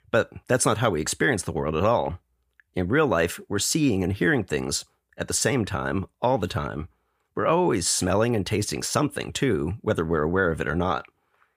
But that's not how we experience the world at all. In real life, we're seeing and hearing things at the same time, all the time. We're always smelling and tasting something, too, whether we're aware of it or not.